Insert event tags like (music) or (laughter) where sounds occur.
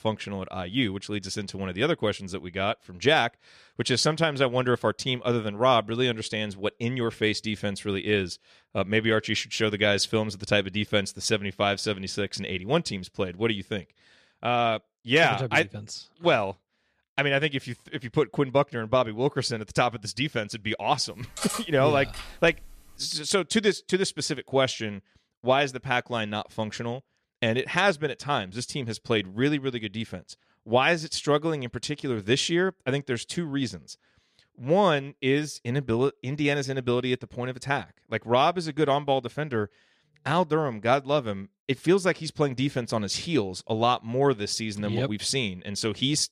functional at IU, which leads us into one of the other questions that we got from Jack, which is sometimes I wonder if our team other than Rob really understands what in your face defense really is. Uh, maybe Archie should show the guys films of the type of defense the 75, 76, and eighty one teams played. What do you think? Uh yeah. Type of I, well, I mean, I think if you if you put Quinn Buckner and Bobby Wilkerson at the top of this defense, it'd be awesome. (laughs) you know, yeah. like like so to this to this specific question, why is the pack line not functional? and it has been at times this team has played really, really good defense. Why is it struggling in particular this year? I think there's two reasons. One is inability, Indiana's inability at the point of attack. like Rob is a good on ball defender. Al Durham, God love him. It feels like he's playing defense on his heels a lot more this season than yep. what we've seen. and so he's